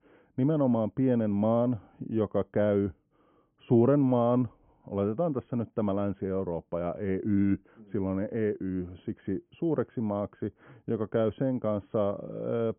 nimenomaan pienen maan, joka käy suuren maan, Oletetaan tässä nyt tämä Länsi-Eurooppa ja EU, silloin ne EU siksi suureksi maaksi, joka käy sen kanssa